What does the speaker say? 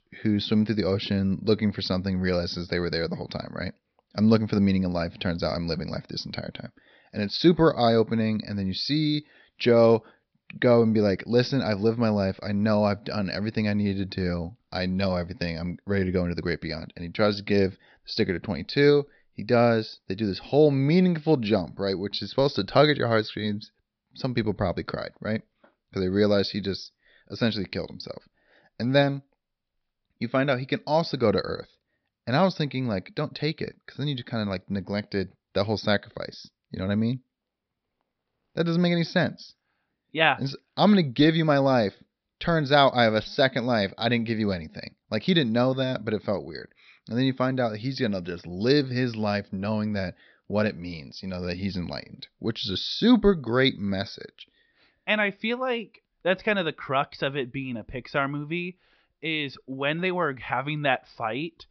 who's swimming through the ocean looking for something realizes they were there the whole time right i'm looking for the meaning of life it turns out i'm living life this entire time and it's super eye-opening and then you see joe Go and be like, listen, I've lived my life. I know I've done everything I needed to do. I know everything. I'm ready to go into the great beyond. And he tries to give the sticker to 22. He does. They do this whole meaningful jump, right? Which is supposed to tug at your heart screams. Some people probably cried, right? Because they realized he just essentially killed himself. And then you find out he can also go to Earth. And I was thinking, like, don't take it. Because then you just kind of like neglected the whole sacrifice. You know what I mean? That doesn't make any sense. Yeah. So I'm going to give you my life. Turns out I have a second life. I didn't give you anything. Like he didn't know that, but it felt weird. And then you find out that he's going to just live his life knowing that what it means, you know, that he's enlightened, which is a super great message. And I feel like that's kind of the crux of it being a Pixar movie is when they were having that fight